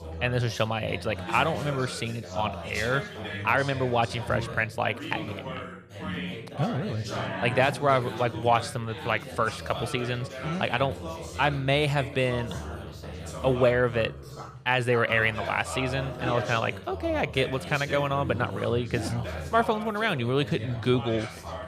and this will show my age. Like I don't remember seeing it on air. I remember watching Fresh Prince like at, Nick at night. Oh really? Like that's where I like watched some of like first couple seasons. Mm-hmm. Like I don't, I may have been aware of it as they were airing the last season, and I was kind of like, okay, I get what's kind of going on, but not really because yeah. smartphones weren't around. You really couldn't Google